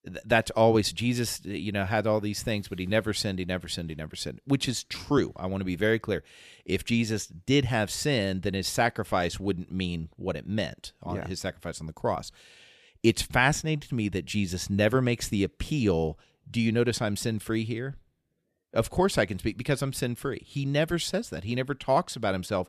That's always Jesus you know had all these things but he never sinned he never sinned he never sinned which is true I want to be very clear. If Jesus did have sin then his sacrifice wouldn't mean what it meant on yeah. his sacrifice on the cross. It's fascinating to me that Jesus never makes the appeal do you notice I'm sin free here? Of course I can speak because I'm sin free. He never says that. He never talks about himself